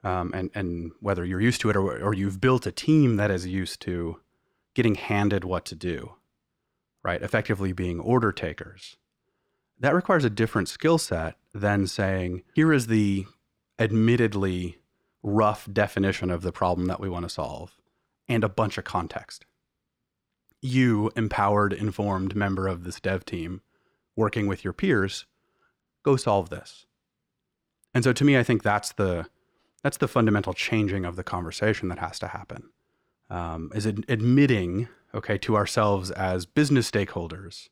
um, and, and whether you're used to it or, or you've built a team that is used to getting handed what to do, right? Effectively being order takers. That requires a different skill set than saying, here is the admittedly rough definition of the problem that we want to solve and a bunch of context. You, empowered, informed member of this dev team, working with your peers, go solve this. And so to me, I think that's the. That's the fundamental changing of the conversation that has to happen. Um, is ad- admitting okay to ourselves as business stakeholders